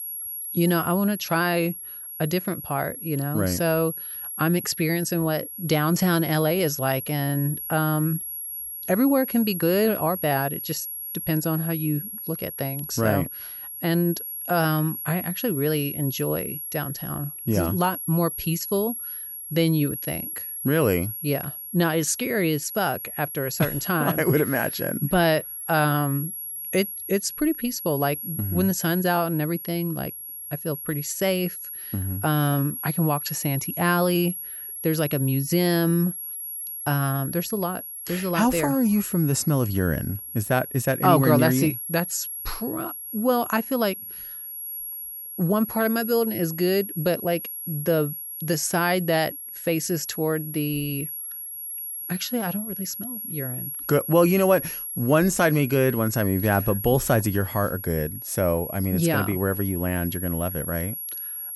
you know I want to try a different part you know right. so I'm experiencing what downtown LA is like and um Everywhere can be good or bad. It just depends on how you look at things. So. Right. And um, I actually really enjoy downtown. Yeah. It's a lot more peaceful than you would think. Really. Yeah. Now it's scary as fuck after a certain time. I would imagine. But um, it it's pretty peaceful. Like mm-hmm. when the sun's out and everything. Like I feel pretty safe. Mm-hmm. Um, I can walk to Santee Alley. There's like a museum. Um, there's a lot. There's a lot how there. far are you from the smell of urine is that is that in the see that's, a, that's pr- well i feel like one part of my building is good but like the the side that faces toward the actually i don't really smell urine good well you know what one side may be good one side may be bad but both sides of your heart are good so i mean it's yeah. going to be wherever you land you're going to love it right